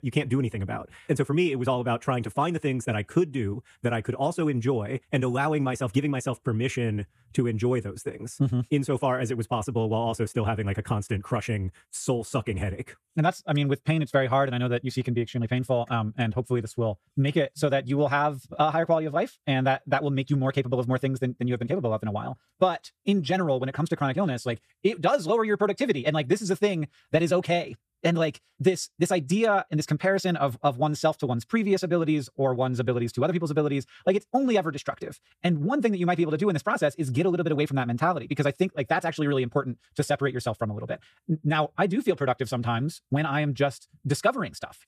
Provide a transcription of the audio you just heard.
you can't do anything about, and so for me, it was all about trying to find the things that I could do that I could also enjoy, and allowing myself giving myself permission to enjoy those things mm-hmm. insofar as it was possible while also still having like a constant crushing soul sucking headache and that's i mean with pain it's very hard, and I know that UC can be extremely painful um, and hopefully this will make it so that you will have a higher quality of life and that that will make you more capable of more things than than you have been capable of in a while but in general when it comes to chronic illness like it does lower your productivity and like this is a thing that is okay and like this, this idea and this comparison of, of oneself to one's previous abilities or one's abilities to other people's abilities like it's only ever destructive and one thing that you might be able to do in this process is get a little bit away from that mentality because i think like that's actually really important to separate yourself from a little bit now i do feel productive sometimes when i am just discovering stuff